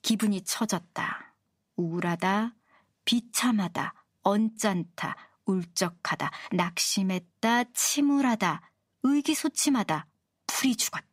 기분이 처졌다. 우울하다. 비참하다, 언짢다, 울적하다, 낙심했다, 침울하다, 의기소침하다, 풀이